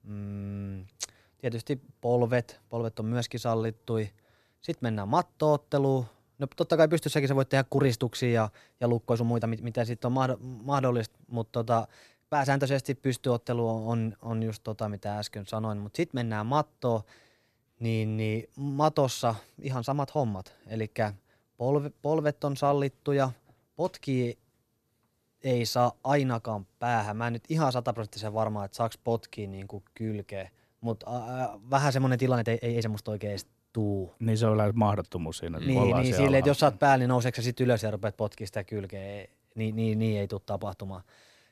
mm. Tietysti polvet polvet on myöskin sallittu. Sitten mennään mattootteluun. No totta kai pystyssäkin sä voit tehdä kuristuksia ja ja sun muita, mitä sitten on mahdollista. Mutta tota, pääsääntöisesti pystyottelu on, on just tota, mitä äsken sanoin. Mutta sitten mennään mattoon, niin, niin matossa ihan samat hommat. Eli polve, polvet on sallittuja, potki ei saa ainakaan päähän. Mä en nyt ihan sataprosenttisen varma, että saaks potkiin niinku kylkeen mutta äh, vähän semmoinen tilanne, että ei, ei, semmoista oikein edes tuu. Niin se on lähes mahdottomuus siinä. niin, niin sille, että jos saat päällä, niin sitten ylös ja rupeat potkiin sitä kylkeä, niin, ni, ni, niin, ei tule tapahtumaan.